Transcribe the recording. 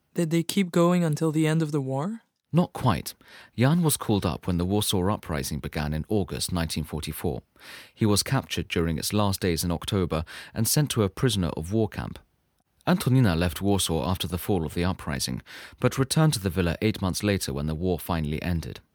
Did they keep going until the end of the war? Not quite. Jan was called up when the Warsaw Uprising began in August 1944. He was captured during its last days in October and sent to a prisoner of war camp. Antonina left Warsaw after the fall of the uprising, but returned to the villa eight months later when the war finally ended.